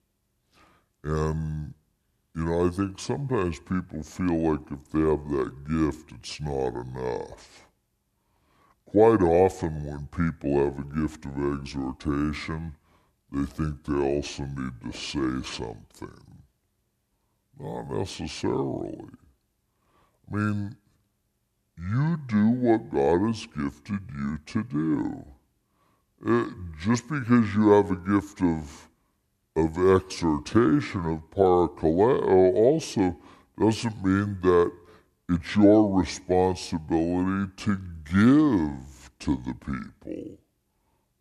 And, you know, I think sometimes people feel like if they have that gift, it's not enough. Quite often, when people have a gift of exhortation, they think they also need to say something. Not necessarily. I mean, you do what God has gifted you to do. Just because you have a gift of, of exhortation, of parakaleo, also doesn't mean that it's your responsibility to give to the people,